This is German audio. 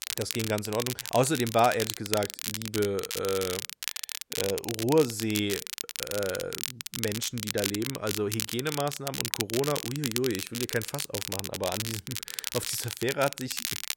das ging ganz in Ordnung. Außerdem war ehrlich gesagt liebe äh, äh, Rohrsee-Menschen, äh, die da leben. Also Hygienemaßnahmen und Corona. Uiuiui, ui, ui, ich will dir kein Fass aufmachen, aber an diesem, auf dieser Fähre hat sich.